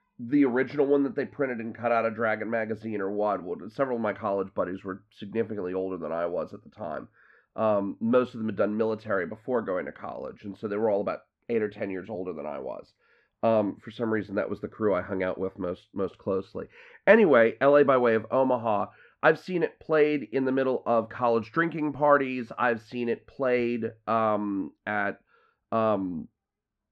the original one that they printed and cut out of Dragon magazine or what. Well, several of my college buddies were significantly older than I was at the time. Um, most of them had done military before going to college, and so they were all about eight or ten years older than I was. Um, for some reason, that was the crew I hung out with most most closely. Anyway, LA by way of Omaha, I've seen it played in the middle of college drinking parties. I've seen it played um, at, um,